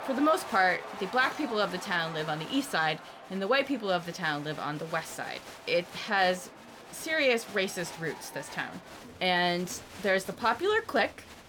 for the most part, the black people of the town live on the east side, and the white people of the town live on the west side. It has serious racist roots this town and there's the popular clique